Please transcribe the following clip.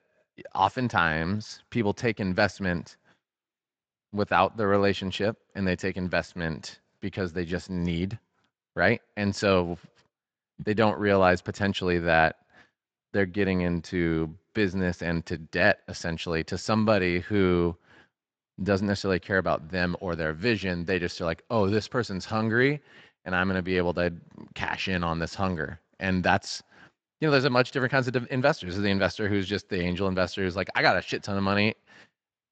oftentimes people take investment without the relationship and they take investment because they just need, right? And so they don't realize potentially that they're getting into – business and to debt essentially to somebody who doesn't necessarily care about them or their vision they just are like oh this person's hungry and i'm gonna be able to cash in on this hunger and that's you know there's a much different kinds of investors the investor who's just the angel investor who's like i got a shit ton of money